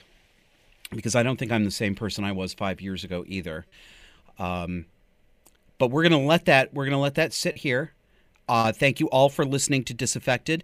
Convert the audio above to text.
because i don't think i'm the same person i was 5 years ago either um but we're going to let that we're going to let that sit here uh thank you all for listening to disaffected